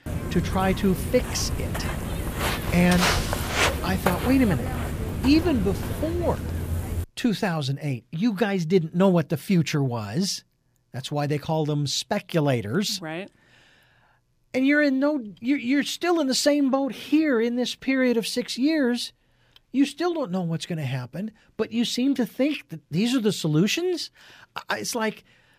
to try to fix it. And I thought, wait a minute, even before. 2008 you guys didn't know what the future was that's why they call them speculators right and you're in no you're still in the same boat here in this period of six years you still don't know what's going to happen but you seem to think that these are the solutions it's like